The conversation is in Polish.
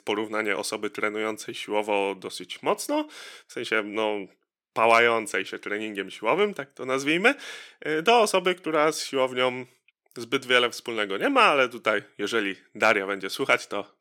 porównanie osoby trenującej siłowo dosyć mocno. W sensie no, pałającej się treningiem siłowym, tak to nazwijmy, do osoby, która z siłownią. Zbyt wiele wspólnego nie ma, ale tutaj, jeżeli Daria będzie słuchać, to,